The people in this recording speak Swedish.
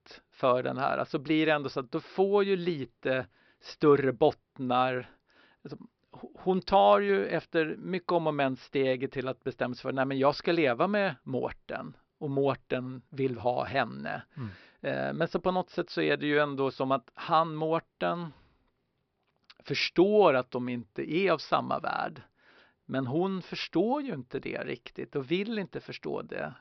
för den här, så alltså blir det ändå så att du får ju lite större bottnar. Alltså, hon tar ju efter mycket om och men steg till att bestämma sig för att jag ska leva med Mårten och Mårten vill ha henne. Mm. Men så på något sätt så är det ju ändå som att han Mårten förstår att de inte är av samma värld. Men hon förstår ju inte det riktigt och vill inte förstå det.